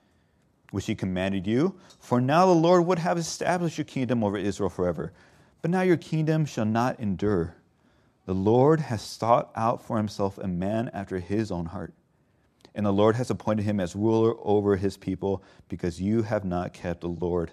which He commanded you. For now, the Lord would have established your kingdom over Israel forever, but now your kingdom shall not endure. The Lord has sought out for Himself a man after His own heart." And the Lord has appointed him as ruler over his people because you have not kept the Lord